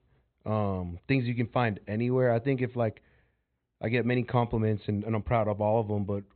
Um, things you can find anywhere. I think if like, I get many compliments and, and I'm proud of all of them. But